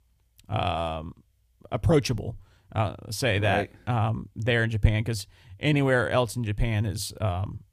approachable uh, say that right. um, there in japan because anywhere else in japan is um,